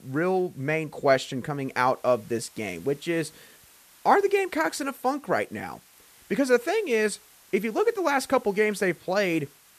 real main question coming out of this game, which is, are the Gamecocks in a funk right now? Because the thing is, if you look at the last couple games they've played,